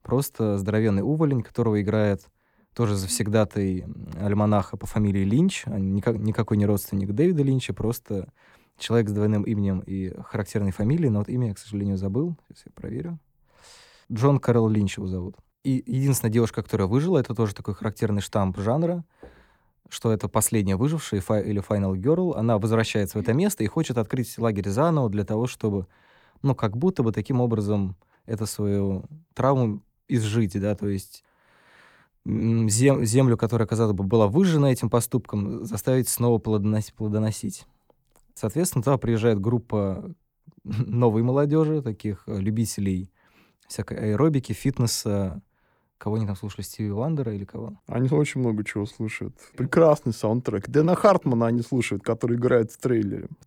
просто здоровенный уволень, которого играет тоже завсегдатый альманаха по фамилии Линч. Никак, никакой не родственник Дэвида Линча, просто человек с двойным именем и характерной фамилией. Но вот имя я, к сожалению, забыл. Сейчас я проверю. Джон Карл Линч его зовут. И единственная девушка, которая выжила, это тоже такой характерный штамп жанра, что это последняя выжившая или Final Girl. Она возвращается в это место и хочет открыть лагерь заново для того, чтобы ну, как будто бы таким образом это свою травму изжить, да, то есть землю, которая казалось бы была выжжена этим поступком, заставить снова плодоносить. Соответственно, туда приезжает группа новой молодежи, таких любителей всякой аэробики, фитнеса. Кого они там слушали Стиви Вандера или кого? Они очень много чего слушают. Прекрасный саундтрек. Дэна Хартмана они слушают, который играет в трейлере.